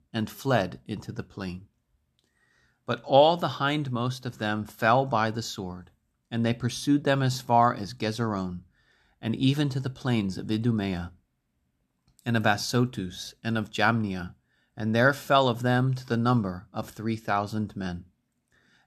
and fled into the plain. But all the hindmost of them fell by the sword, and they pursued them as far as Gezeron. And even to the plains of Idumea, and of Asotus, and of Jamnia, and there fell of them to the number of three thousand men.